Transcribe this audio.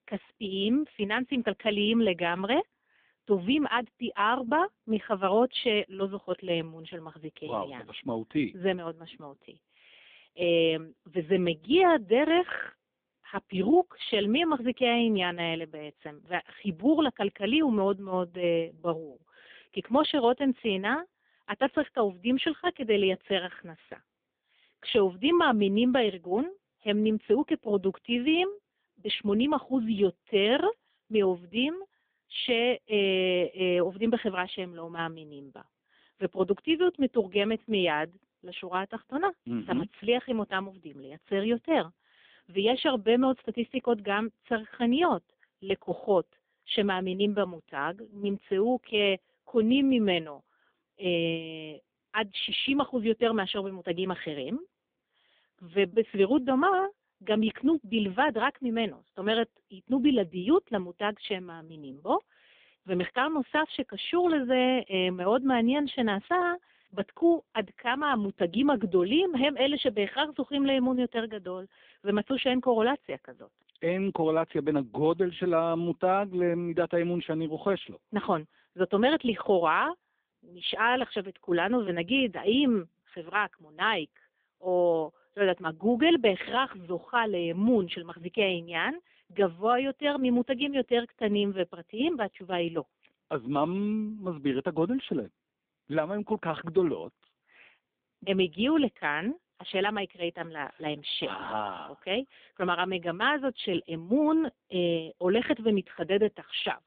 כספיים, פיננסיים, כלכליים לגמרי. טובים עד פי ארבע מחברות שלא זוכות לאמון של מחזיקי עניין. וואו, העניין. זה משמעותי. זה מאוד משמעותי. וזה מגיע דרך הפירוק של מי מחזיקי העניין האלה בעצם. והחיבור לכלכלי הוא מאוד מאוד ברור. כי כמו שרוטן ציינה, אתה צריך את העובדים שלך כדי לייצר הכנסה. כשעובדים מאמינים בארגון, הם נמצאו כפרודוקטיביים ב-80 יותר מעובדים שעובדים אה, אה, בחברה שהם לא מאמינים בה. ופרודוקטיביות מתורגמת מיד לשורה התחתונה. Mm-hmm. אתה מצליח עם אותם עובדים לייצר יותר. ויש הרבה מאוד סטטיסטיקות, גם צרכניות, לקוחות שמאמינים במותג, נמצאו כקונים ממנו אה, עד 60 אחוז יותר מאשר במותגים אחרים, ובסבירות דומה, גם יקנו בלבד רק ממנו. זאת אומרת, ייתנו בלעדיות למותג שהם מאמינים בו. ומחקר נוסף שקשור לזה, מאוד מעניין שנעשה, בדקו עד כמה המותגים הגדולים הם אלה שבהכרח זוכים לאמון יותר גדול, ומצאו שאין קורולציה כזאת. אין קורולציה בין הגודל של המותג למידת האמון שאני רוכש לו. נכון. זאת אומרת, לכאורה, נשאל עכשיו את כולנו ונגיד, האם חברה כמו נייק, או... לא יודעת מה, גוגל בהכרח זוכה לאמון של מחזיקי העניין, גבוה יותר ממותגים יותר קטנים ופרטיים, והתשובה היא לא. אז מה מסביר את הגודל שלהם? למה הן כל כך גדולות? הם הגיעו לכאן, השאלה מה יקרה איתן להמשך, Aha. אוקיי? כלומר, המגמה הזאת של אמון אה, הולכת ומתחדדת עכשיו.